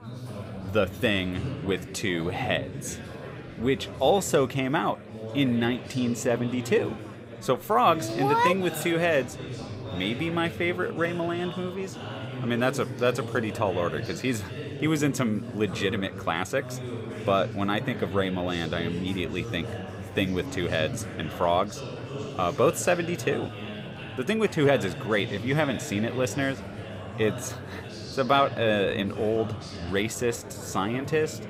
The Thing with Two Heads, which also came out in 1972. So, frogs what? and The Thing with Two Heads. Maybe my favorite Ray Milland movies. I mean, that's a that's a pretty tall order because he's he was in some legitimate classics. But when I think of Ray Milland, I immediately think Thing with Two Heads and Frogs, uh, both seventy two. The Thing with Two Heads is great. If you haven't seen it, listeners, it's it's about a, an old racist scientist